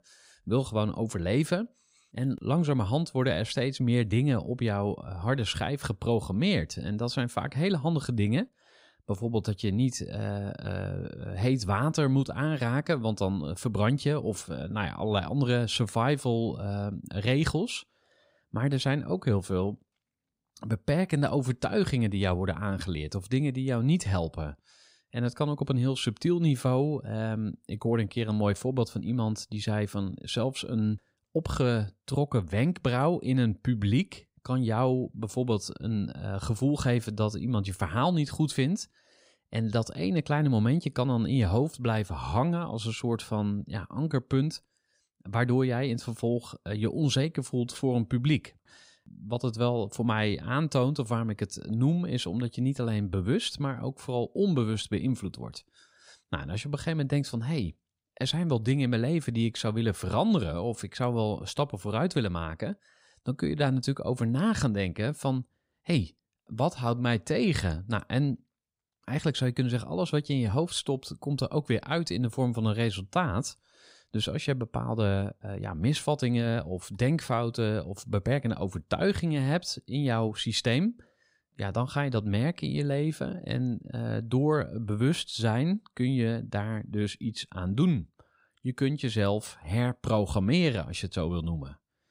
Wil gewoon overleven. En langzamerhand worden er steeds meer dingen op jouw harde schijf geprogrammeerd. En dat zijn vaak hele handige dingen. Bijvoorbeeld dat je niet uh, uh, heet water moet aanraken. Want dan verbrand je. Of uh, nou ja, allerlei andere survival uh, regels. Maar er zijn ook heel veel beperkende overtuigingen die jou worden aangeleerd. Of dingen die jou niet helpen. En dat kan ook op een heel subtiel niveau. Um, ik hoorde een keer een mooi voorbeeld van iemand die zei van zelfs een opgetrokken wenkbrauw in een publiek. Kan jou bijvoorbeeld een uh, gevoel geven dat iemand je verhaal niet goed vindt? En dat ene kleine momentje kan dan in je hoofd blijven hangen als een soort van ja, ankerpunt, waardoor jij in het vervolg uh, je onzeker voelt voor een publiek. Wat het wel voor mij aantoont, of waarom ik het noem, is omdat je niet alleen bewust, maar ook vooral onbewust beïnvloed wordt. Nou, en als je op een gegeven moment denkt van hé, hey, er zijn wel dingen in mijn leven die ik zou willen veranderen, of ik zou wel stappen vooruit willen maken dan kun je daar natuurlijk over na gaan denken van, hé, hey, wat houdt mij tegen? Nou, en eigenlijk zou je kunnen zeggen, alles wat je in je hoofd stopt, komt er ook weer uit in de vorm van een resultaat. Dus als je bepaalde uh, ja, misvattingen of denkfouten of beperkende overtuigingen hebt in jouw systeem, ja, dan ga je dat merken in je leven. En uh, door bewustzijn kun je daar dus iets aan doen. Je kunt jezelf herprogrammeren, als je het zo wil noemen.